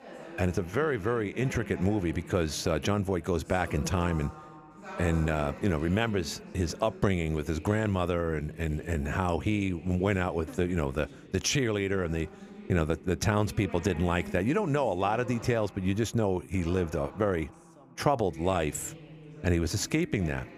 and it's a very very intricate movie because uh, John Voight goes back in time and and uh, you know remembers his upbringing with his grandmother and, and, and how he went out with the you know the, the cheerleader and the you know the, the townspeople didn't like that you don't know a lot of details but you just know he lived a very Troubled life, and he was escaping that.